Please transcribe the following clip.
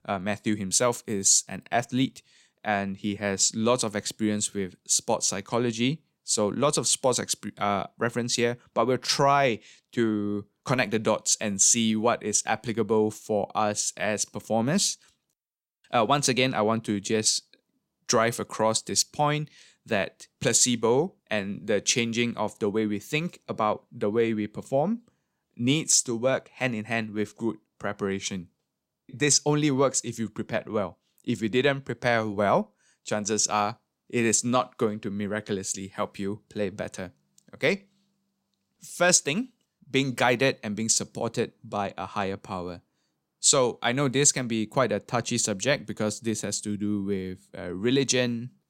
matthew himself is an athlete and he has lots of experience with sports psychology so lots of sports exp- uh, reference here but we'll try to connect the dots and see what is applicable for us as performers uh, once again i want to just drive across this point that placebo and the changing of the way we think about the way we perform needs to work hand in hand with good preparation this only works if you prepared well if you didn't prepare well chances are it is not going to miraculously help you play better okay first thing being guided and being supported by a higher power so I know this can be quite a touchy subject because this has to do with religion